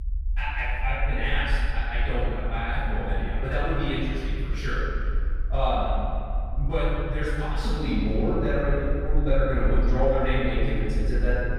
I've I've been asked. I, I don't know. I, I have no idea. But that would be interesting for sure. Um, but there's possibly more that are in the portal that are going to withdraw their name. Lane Kiffin hinted that